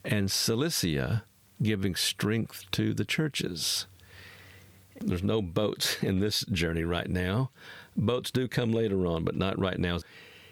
and Cilicia. Giving strength to the churches. There's no boats in this journey right now. Boats do come later on, but not right now.